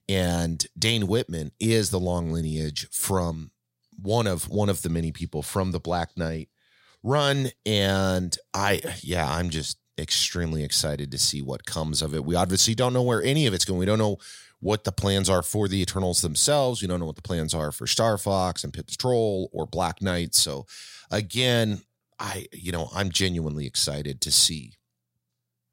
And Dane Whitman is the long lineage from one of one of the many people from the Black Knight run. And I, yeah, I'm just, extremely excited to see what comes of it we obviously don't know where any of it's going we don't know what the plans are for the eternals themselves we don't know what the plans are for star fox and pip's troll or black knight so again i you know i'm genuinely excited to see